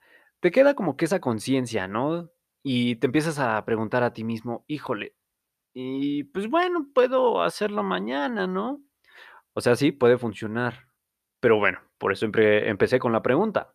te queda como que esa conciencia, ¿no? Y te empiezas a preguntar a ti mismo, híjole, y pues bueno, puedo hacerlo mañana, ¿no? O sea, sí, puede funcionar. Pero bueno, por eso empe- empecé con la pregunta: